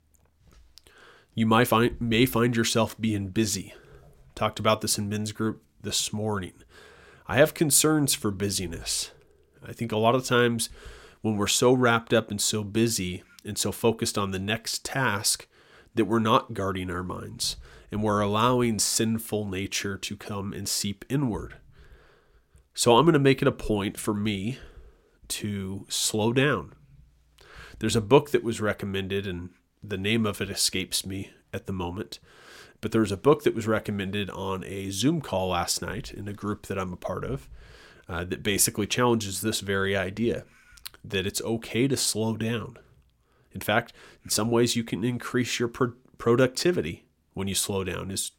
you may find, may find yourself being busy. Talked about this in men's group this morning. I have concerns for busyness. I think a lot of times when we're so wrapped up and so busy and so focused on the next task that we're not guarding our minds. And we're allowing sinful nature to come and seep inward. So, I'm gonna make it a point for me to slow down. There's a book that was recommended, and the name of it escapes me at the moment, but there's a book that was recommended on a Zoom call last night in a group that I'm a part of uh, that basically challenges this very idea that it's okay to slow down. In fact, in some ways, you can increase your productivity. When you slow down, as